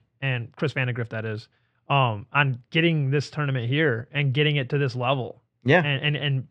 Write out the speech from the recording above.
and chris vandegrift that is um on getting this tournament here and getting it to this level yeah and and, and